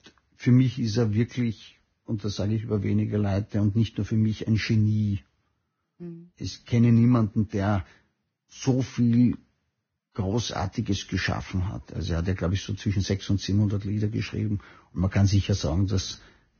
für mich ist er wirklich, und das sage ich über wenige Leute, und nicht nur für mich, ein Genie. Hm. Ich kenne niemanden, der. So viel Großartiges geschaffen hat. Also er hat ja, glaube ich, so zwischen 600 und 700 Lieder geschrieben. Und man kann sicher sagen, dass